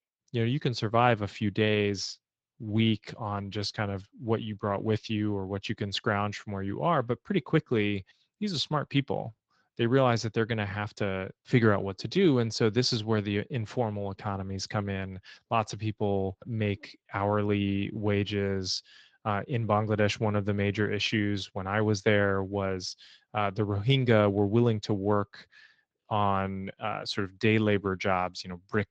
You know, you can survive a few days. Weak on just kind of what you brought with you or what you can scrounge from where you are. But pretty quickly, these are smart people. They realize that they're going to have to figure out what to do. And so this is where the informal economies come in. Lots of people make hourly wages. Uh, in Bangladesh, one of the major issues when I was there was uh, the Rohingya were willing to work on uh, sort of day labor jobs you know